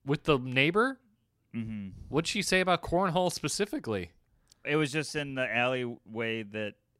with the neighbor. Mm-hmm. What'd she say about cornhole specifically? It was just in the alleyway that